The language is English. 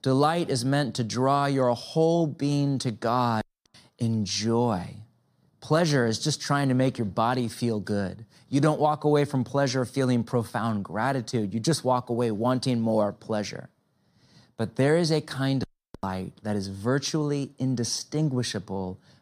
Delight is meant to draw your whole being to God in joy. Pleasure is just trying to make your body feel good. You don't walk away from pleasure feeling profound gratitude. You just walk away wanting more pleasure. But there is a kind of light that is virtually indistinguishable